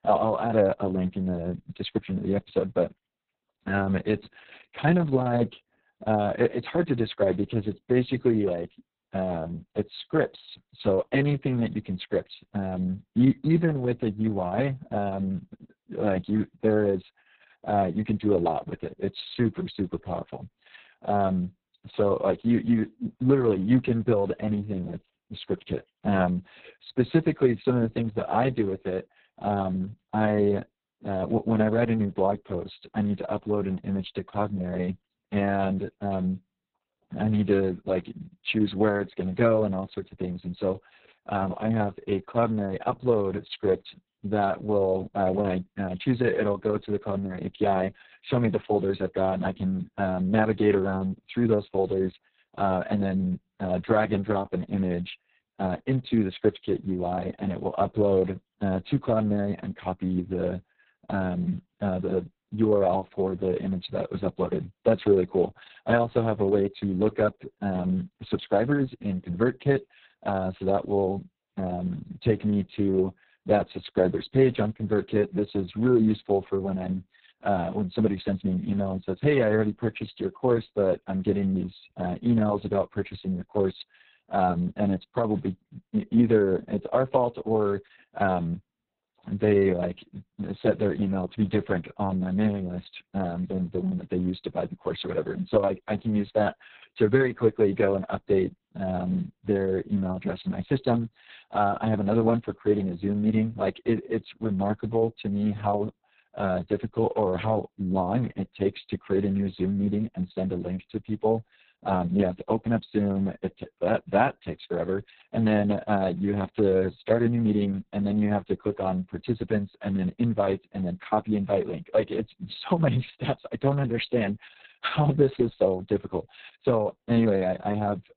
I'll add a, a link in the description of the episode, but um, it's kind of like, uh, it, it's hard to describe because it's basically like, um, it's scripts. So anything that you can script, um, you, even with a UI, um, like you, there is, uh, you can do a lot with it. It's super, super powerful. Um, so like you, you, literally you can build anything with the script kit. Um, specifically, some of the things that I do with it um, I uh, w- when I write a new blog post, I need to upload an image to Cloudinary, and um, I need to like choose where it's going to go and all sorts of things. And so, um, I have a Cloudinary upload script that will, uh, when I uh, choose it, it'll go to the Cloudinary API, show me the folders I've got, and I can um, navigate around through those folders, uh, and then uh, drag and drop an image uh, into the Script Kit UI, and it will upload. Uh, to Cloudinary and copy the um, uh, the URL for the image that was uploaded. That's really cool. I also have a way to look up um, subscribers in ConvertKit, uh, so that will um, take me to that subscribers page on convertkit this is really useful for when i'm uh, when somebody sends me an email and says hey i already purchased your course but i'm getting these uh, emails about purchasing your course um, and it's probably either it's our fault or um, they like set their email to be different on my mailing list um, than the one that they used to buy the course or whatever, and so I I can use that to very quickly go and update um, their email address in my system. Uh, I have another one for creating a Zoom meeting. Like it, it's remarkable to me how. Uh, difficult, or how long it takes to create a new Zoom meeting and send a link to people. Um, you have to open up Zoom. It that that takes forever, and then uh, you have to start a new meeting, and then you have to click on participants, and then invite, and then copy invite link. Like it's so many steps. I don't understand how this is so difficult. So anyway, I, I have